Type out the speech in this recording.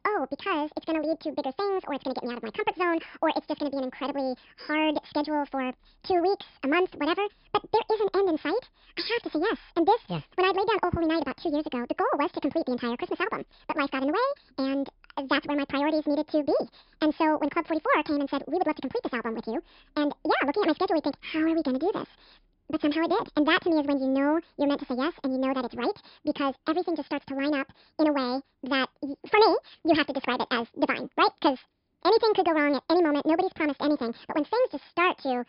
Oh, because it's gonna lead to bigger things or it's gonna get me out of my comfort zone or it's just gonna be an incredibly hard schedule for two weeks, a month, whatever. But there is an end in sight. I have to say yes. And this, yeah. when I'd laid down Oh Holy Night about two years ago, the goal was to complete the entire Christmas album, but life got in the way. And that's where my priorities needed to be, and so when Club 44 came and said we would love to complete this album with you, and yeah, looking at my schedule, we think how are we going to do this? But somehow it did, and that to me is when you know you're meant to say yes, and you know that it's right because everything just starts to line up in a way that, y- for me, you have to describe it as divine, right? Because Anything could go wrong at any moment. Nobody's promised anything. But when things just start to